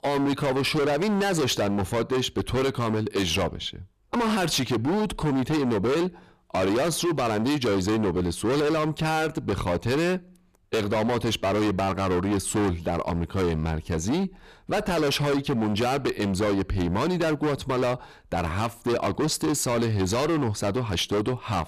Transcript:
آمریکا و شوروی نذاشتن مفادش به طور کامل اجرا بشه اما هرچی که بود کمیته نوبل آریاس رو برنده جایزه نوبل صلح اعلام کرد به خاطر اقداماتش برای برقراری صلح در آمریکای مرکزی و تلاش هایی که منجر به امضای پیمانی در گواتمالا در هفته آگوست سال